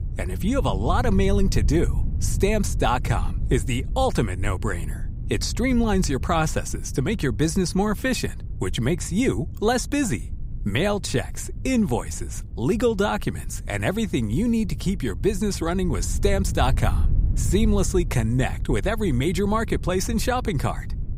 And if you have a lot of mailing to do, Stamps.com is the ultimate no-brainer. It streamlines your processes to make your business more efficient, which makes you less busy. Mail checks, invoices, legal documents, and everything you need to keep your business running with Stamps.com seamlessly connect with every major marketplace and shopping cart.